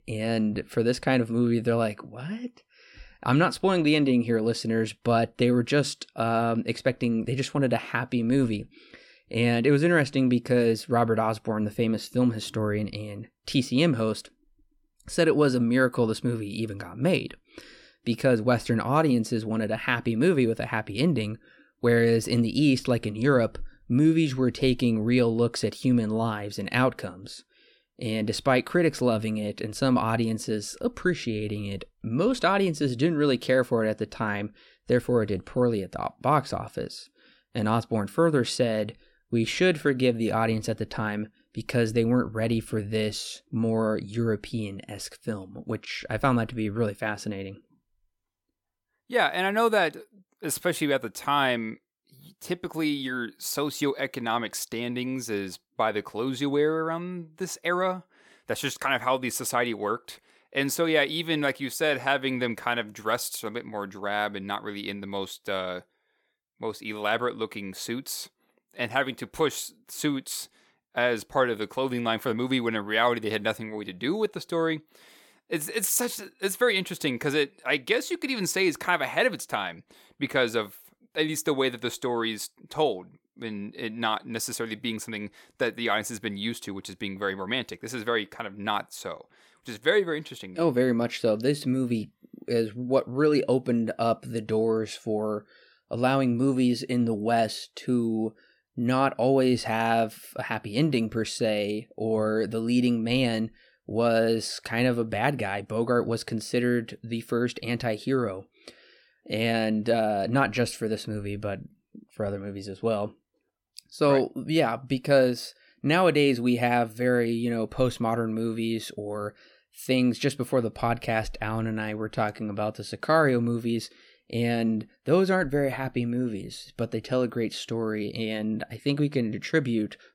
And for this kind of movie, they're like, what? I'm not spoiling the ending here, listeners, but they were just um, expecting, they just wanted a happy movie. And it was interesting because Robert Osborne, the famous film historian and TCM host, said it was a miracle this movie even got made. Because Western audiences wanted a happy movie with a happy ending, whereas in the East, like in Europe, movies were taking real looks at human lives and outcomes. And despite critics loving it and some audiences appreciating it, most audiences didn't really care for it at the time, therefore, it did poorly at the box office. And Osborne further said, We should forgive the audience at the time because they weren't ready for this more European esque film, which I found that to be really fascinating. Yeah, and I know that, especially at the time, typically your socioeconomic standings is the clothes you wear around this era that's just kind of how the society worked and so yeah even like you said having them kind of dressed a bit more drab and not really in the most uh, most elaborate looking suits and having to push suits as part of the clothing line for the movie when in reality they had nothing really to do with the story it's, it's such it's very interesting because it i guess you could even say is kind of ahead of its time because of at least the way that the story is told and it not necessarily being something that the audience has been used to, which is being very romantic. This is very kind of not so, which is very, very interesting. Oh, very much so. This movie is what really opened up the doors for allowing movies in the West to not always have a happy ending, per se, or the leading man was kind of a bad guy. Bogart was considered the first anti hero. And uh, not just for this movie, but for other movies as well. So, right. yeah, because nowadays we have very, you know, postmodern movies or things just before the podcast, Alan and I were talking about the Sicario movies, and those aren't very happy movies, but they tell a great story. And I think we can attribute